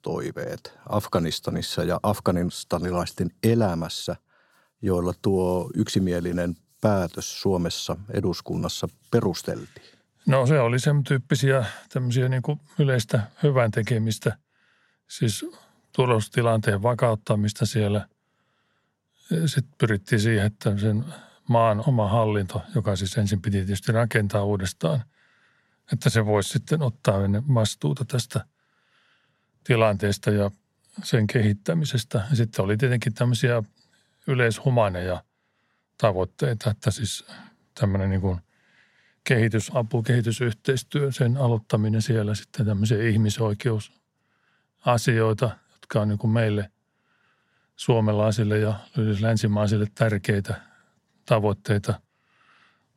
Afganistanissa ja afganistanilaisten elämässä, joilla tuo yksimielinen päätös Suomessa eduskunnassa perusteltiin? No se oli sen tyyppisiä tämmösiä, niin kuin yleistä hyvän tekemistä, siis turvallisuustilanteen vakauttamista siellä. Sitten pyrittiin siihen, että sen maan oma hallinto, joka siis ensin piti tietysti rakentaa uudestaan – että se voisi sitten ottaa ennen vastuuta tästä tilanteesta ja sen kehittämisestä. Ja sitten oli tietenkin tämmöisiä yleishumaneja tavoitteita, että siis tämmöinen niin kuin kehitysapu, kehitysyhteistyö, sen aloittaminen siellä sitten tämmöisiä ihmisoikeusasioita, jotka on niin kuin meille suomalaisille ja länsimaisille tärkeitä tavoitteita –